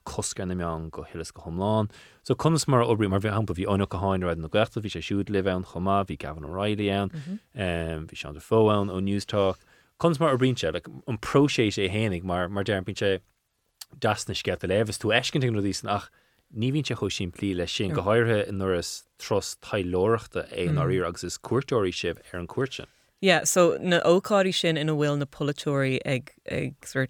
kuska na myan go hilis go homlan so kun smar obri mar vi han po vi ono ka hin red na gert vi should live on khama vi gavan riley on um vi shon the foil on news talk kun smar obri che like um prochete hanig mar mar dern pinche dasnish get the levis to ashkin to this nach ni vi che khoshim pli la shin go hire in the trust thai lorch the anr rugs is courtorship er in Yeah, so na o'cadi shin in a will, na pollatory egg egg